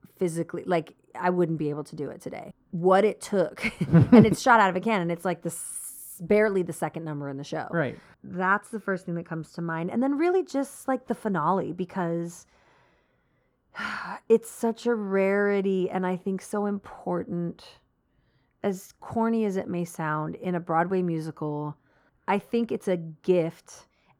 physically, like I wouldn't be able to do it today. What it took, and it's shot out of a can, and it's like this barely the second number in the show. Right. That's the first thing that comes to mind. And then, really, just like the finale, because it's such a rarity and I think so important. As corny as it may sound in a Broadway musical, I think it's a gift